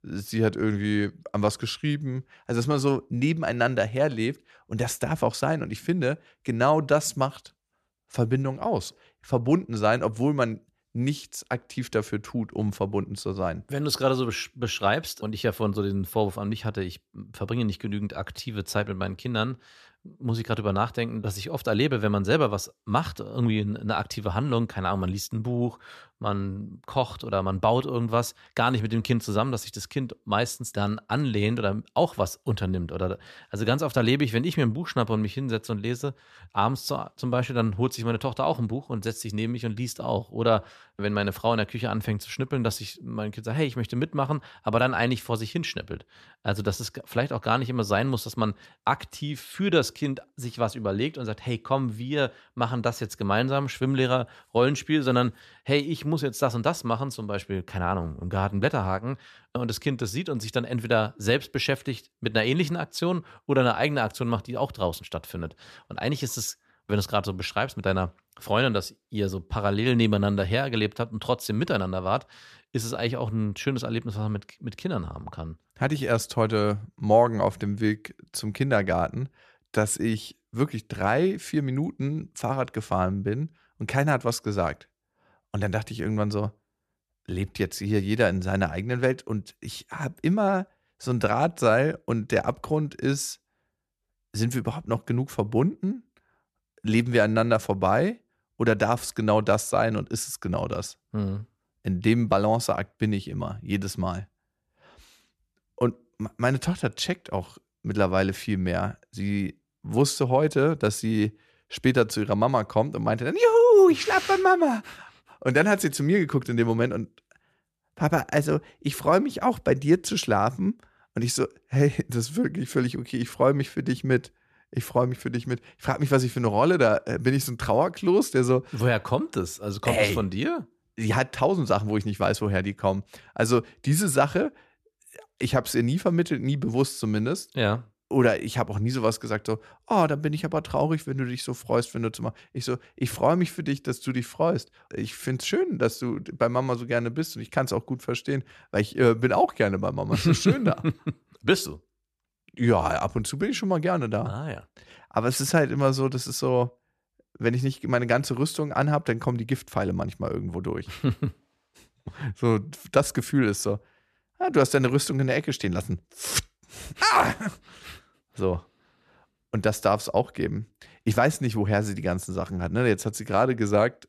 sie hat irgendwie an was geschrieben. Also, dass man so nebeneinander herlebt und das darf auch sein. Und ich finde, genau das macht Verbindung aus verbunden sein, obwohl man nichts aktiv dafür tut, um verbunden zu sein. Wenn du es gerade so beschreibst und ich ja von so den Vorwurf an mich hatte, ich verbringe nicht genügend aktive Zeit mit meinen Kindern, muss ich gerade darüber nachdenken, dass ich oft erlebe, wenn man selber was macht, irgendwie eine aktive Handlung, keine Ahnung, man liest ein Buch, man kocht oder man baut irgendwas, gar nicht mit dem Kind zusammen, dass sich das Kind meistens dann anlehnt oder auch was unternimmt. oder Also ganz oft erlebe ich, wenn ich mir ein Buch schnappe und mich hinsetze und lese, abends zum Beispiel, dann holt sich meine Tochter auch ein Buch und setzt sich neben mich und liest auch. Oder wenn meine Frau in der Küche anfängt zu schnippeln, dass ich mein Kind sagt, hey, ich möchte mitmachen, aber dann eigentlich vor sich hinschnippelt. Also dass es vielleicht auch gar nicht immer sein muss, dass man aktiv für das Kind sich was überlegt und sagt, hey, komm, wir machen das jetzt gemeinsam, Schwimmlehrer, Rollenspiel, sondern, hey, ich muss jetzt das und das machen, zum Beispiel, keine Ahnung, im Gartenblätterhaken und das Kind das sieht und sich dann entweder selbst beschäftigt mit einer ähnlichen Aktion oder eine eigene Aktion macht, die auch draußen stattfindet. Und eigentlich ist es, wenn du es gerade so beschreibst mit deiner Freundin, dass ihr so parallel nebeneinander hergelebt habt und trotzdem miteinander wart, ist es eigentlich auch ein schönes Erlebnis, was man mit, mit Kindern haben kann. Hatte ich erst heute Morgen auf dem Weg zum Kindergarten, dass ich wirklich drei, vier Minuten Fahrrad gefahren bin und keiner hat was gesagt. Und dann dachte ich irgendwann so: Lebt jetzt hier jeder in seiner eigenen Welt? Und ich habe immer so ein Drahtseil. Und der Abgrund ist: Sind wir überhaupt noch genug verbunden? Leben wir aneinander vorbei? Oder darf es genau das sein? Und ist es genau das? Mhm. In dem Balanceakt bin ich immer, jedes Mal. Und meine Tochter checkt auch mittlerweile viel mehr. Sie wusste heute, dass sie später zu ihrer Mama kommt und meinte dann: Juhu, ich schlafe bei Mama. Und dann hat sie zu mir geguckt in dem Moment und Papa, also ich freue mich auch, bei dir zu schlafen. Und ich so, hey, das ist wirklich, völlig okay. Ich freue mich für dich mit. Ich freue mich für dich mit. Ich frage mich, was ich für eine Rolle da. Bin ich so ein Trauerklos, der so. Woher kommt es? Also kommt hey, es von dir? Sie hat tausend Sachen, wo ich nicht weiß, woher die kommen. Also, diese Sache, ich habe es ihr nie vermittelt, nie bewusst zumindest. Ja. Oder ich habe auch nie sowas gesagt, so, oh, dann bin ich aber traurig, wenn du dich so freust, wenn du Ich so, ich freue mich für dich, dass du dich freust. Ich finde es schön, dass du bei Mama so gerne bist. Und ich kann es auch gut verstehen, weil ich äh, bin auch gerne bei Mama. so schön da. Bist du? Ja, ab und zu bin ich schon mal gerne da. Ah, ja. Aber es ist halt immer so, das ist so, wenn ich nicht meine ganze Rüstung anhabe, dann kommen die Giftpfeile manchmal irgendwo durch. so Das Gefühl ist so, ja, du hast deine Rüstung in der Ecke stehen lassen. ah! so und das darf es auch geben ich weiß nicht woher sie die ganzen sachen hat ne? jetzt hat sie gerade gesagt